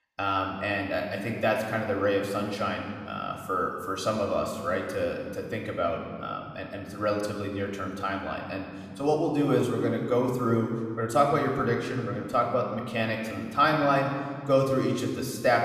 um, and I think that's kind of the ray of sunshine uh, for for some of us, right? To to think about, um, and, and it's a relatively near term timeline. And so what we'll do is we're going to go through, we're going to talk about your prediction, we're going to talk about the mechanics and the timeline, go through each of the